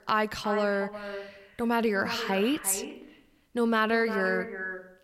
eye color, no matter your height, no matter your